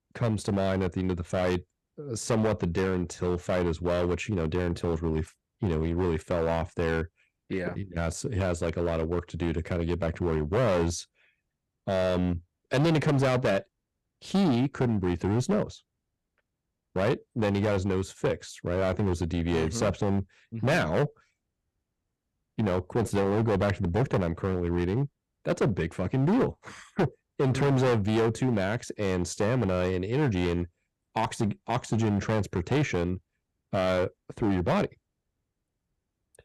comes to mind at the end of the fight. Uh, somewhat the Darren Till fight as well, which you know Darren Till's really you know he really fell off there. Yeah, he has, he has like a lot of work to do to kind of get back to where he was. Um and then it comes out that he couldn't breathe through his nose right then he got his nose fixed right i think it was a deviated mm-hmm. septum mm-hmm. now you know coincidentally go back to the book that i'm currently reading that's a big fucking deal in mm-hmm. terms of vo2 max and stamina and energy and oxy- oxygen transportation uh through your body